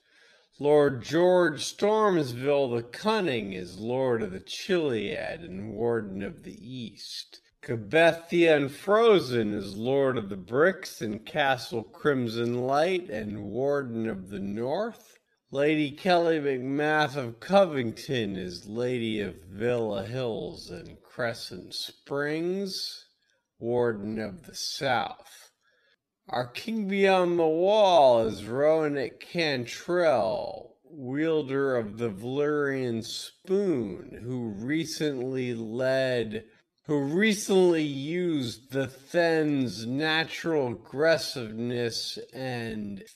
Lord George Stormsville the Cunning, is Lord of the Chiliad, and Warden of the East, Cabeth the Unfrozen, is Lord of the Bricks, and Castle Crimson Light, and Warden of the North, Lady Kelly McMath of Covington, is Lady of Villa Hills and Crescent Springs, Warden of the South. Our king beyond the wall is Rowan at Cantrell, wielder of the Valyrian spoon, who recently led, who recently used the Thens natural aggressiveness and